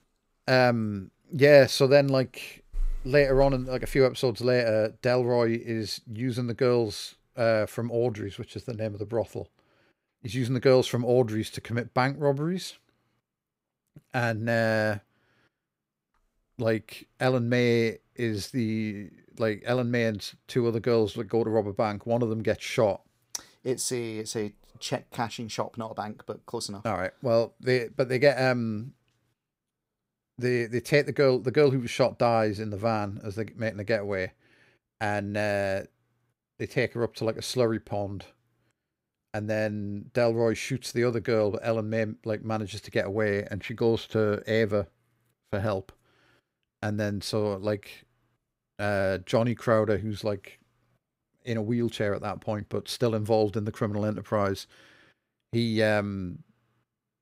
yeah, so then, like, later on, in, like a few episodes later, Delroy is using the girls uh, from Audrey's, which is the name of the brothel. He's using the girls from Audrey's to commit bank robberies. And. Uh, like ellen may is the like ellen may and two other girls like, go to rob a bank one of them gets shot it's a it's a check cashing shop not a bank but close enough all right well they but they get um they they take the girl the girl who was shot dies in the van as they are making the getaway and uh they take her up to like a slurry pond and then delroy shoots the other girl but ellen may like manages to get away and she goes to ava for help and then, so, like, uh, Johnny Crowder, who's, like, in a wheelchair at that point, but still involved in the criminal enterprise, he um,